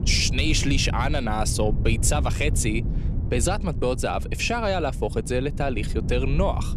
שני שליש אננס, או ביצה וחצי, בעזרת מטבעות זהב אפשר היה להפוך את זה לתהליך יותר נוח.